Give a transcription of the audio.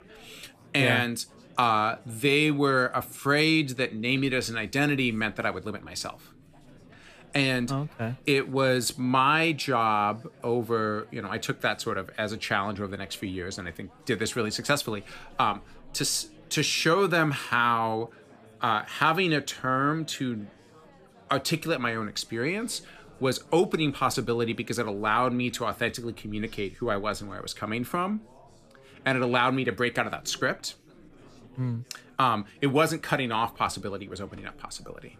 and yeah. uh, they were afraid that naming it as an identity meant that i would limit myself and okay. it was my job over you know i took that sort of as a challenge over the next few years and i think did this really successfully um, to to show them how uh, having a term to articulate my own experience was opening possibility because it allowed me to authentically communicate who I was and where I was coming from and it allowed me to break out of that script mm. um, It wasn't cutting off possibility it was opening up possibility